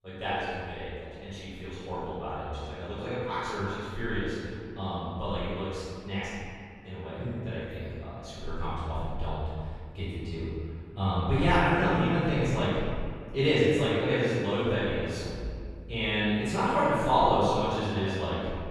like that is conveyed that and she feels horrible about it and she's like i look like a boxer and she's furious um, but like it looks nasty in a way mm-hmm. that i think yeah. uh, superhero comics often don't get to do um, but yeah i don't know the human thing it's like it is it's like okay this is loaded with ideas and it's not hard to follow so much as it is like